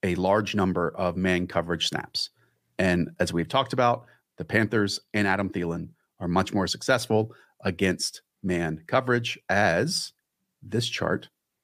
a large number of man coverage snaps, and as we've talked about, the Panthers and Adam Thielen are much more successful against man coverage, as this chart